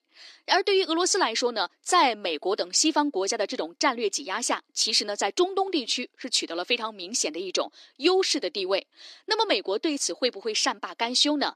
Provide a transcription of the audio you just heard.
而，对于俄罗斯来说呢，在美国等西方国家的这种战略挤压下，其实呢，在中东地区是取得了非常明显的一种优势的地位。那么，美国对此会不会善罢甘休呢